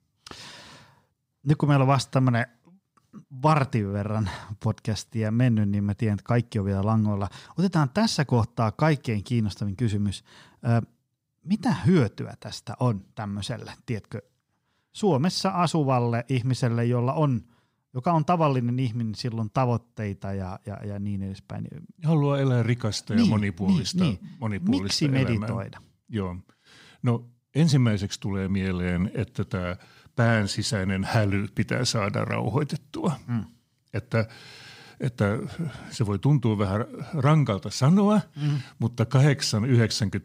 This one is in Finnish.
niin kun meillä on tämmöinen vartin verran podcastia mennyt, niin mä tiedän, että kaikki on vielä langoilla. Otetaan tässä kohtaa kaikkein kiinnostavin kysymys. Ö, mitä hyötyä tästä on tämmöiselle, tiedätkö, Suomessa asuvalle ihmiselle, jolla on, joka on tavallinen ihminen, silloin tavoitteita ja, ja, ja niin edespäin. Haluaa elää rikasta ja niin, monipuolista elämää. Niin, niin. Miksi elämän? meditoida? Joo. No ensimmäiseksi tulee mieleen, että tämä Pään sisäinen häly pitää saada rauhoitettua, hmm. että, että se voi tuntua vähän rankalta sanoa, hmm. mutta